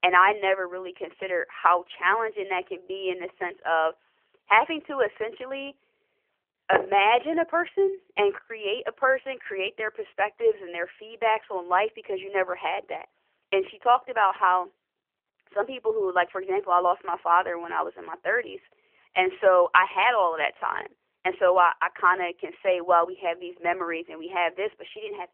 And I never really considered how challenging that can be in the sense of having to essentially imagine a person and create a person, create their perspectives and their feedbacks on life because you never had that. And she talked about how some people who, like, for example, I lost my father when I was in my 30s. And so I had all of that time. And so I, I kind of can say, well, we have these memories and we have this, but she didn't have